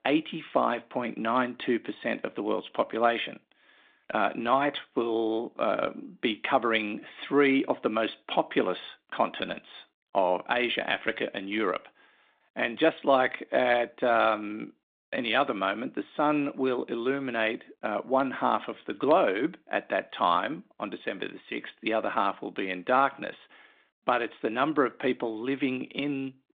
85.92% of the world's population. Uh, night will uh, be covering three of the most populous continents of Asia, Africa, and Europe. And just like at um, any other moment, the sun will illuminate uh, one half of the globe at that time on December the 6th, the other half will be in darkness. But it's the number of people living in